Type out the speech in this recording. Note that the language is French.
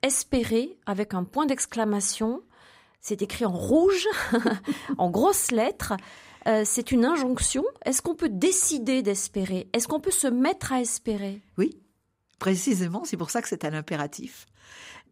espérer avec un point d'exclamation c'est écrit en rouge en grosses lettres euh, c'est une injonction est-ce qu'on peut décider d'espérer est-ce qu'on peut se mettre à espérer oui précisément c'est pour ça que c'est un impératif